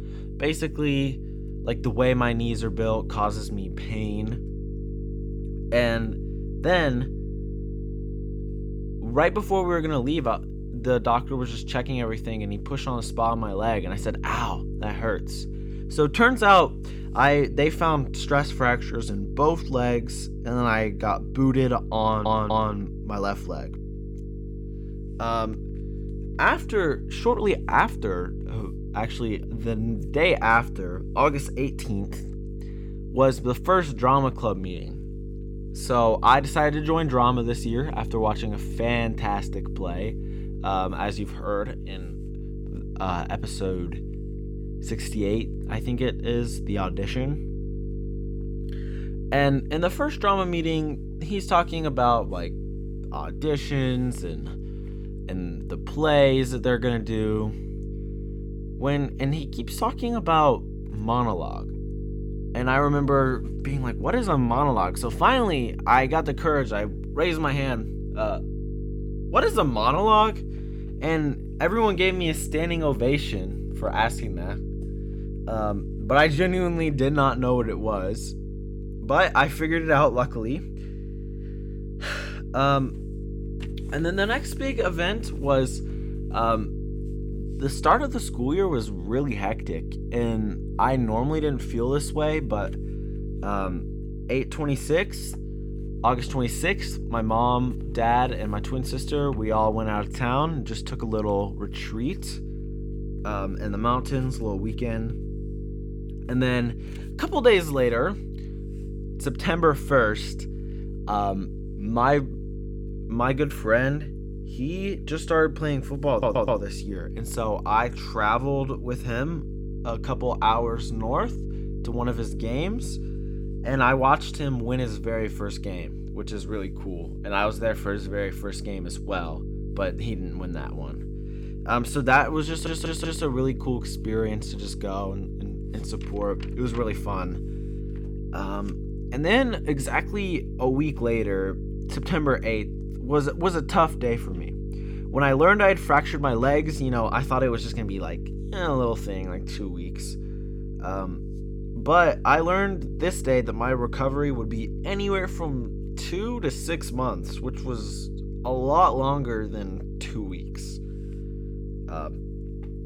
Basically, like the way my knees are built causes me pain. And then... Right before we were gonna leave, the doctor was just checking everything, and he pushed on a spot on my leg, and I said, "Ow, that hurts." So it turns out, I they found stress fractures in both legs, and then I got booted on my left leg. Um, after, shortly after, actually the day after August 18th was the first drama club meeting. So I decided to join drama this year after watching a fantastic play, um, as you've heard in uh, episode sixty-eight. I think it is the audition, and in the first drama meeting, he's talking about like auditions and and the plays that they're gonna do. When and he keeps talking about monologue. And I remember being like, what is a monologue? So finally, I got the courage. I raised my hand. Uh, what is a monologue? And everyone gave me a standing ovation for asking that. Um, but I genuinely did not know what it was. But I figured it out luckily. um, and then the next big event was um, the start of the school year was really hectic. And I normally didn't feel this way, but um, 8 26, August 26th, my mom, dad, and my twin sister, we all went out of town and just took a little retreat um, in the mountains, a little weekend. And then a couple days later, September 1st, um, my my good friend, he just started playing football this year. And so I traveled with him. A couple hours north to one of his games, and I watched him win his very first game, which is really cool. And I was there for his very first game as well, but he didn't win that one. Um, so that was just a really cool experience to just go and, and, and support. It was really fun. Um, and then exactly a week later, September eighth was was a tough day for me when I learned I had fractured my legs. You know, I thought it was just gonna be like you know, a little thing, like two weeks. Um but I learned this day that my recovery would be anywhere from 2 to 6 months which was a lot longer than 2 weeks. Um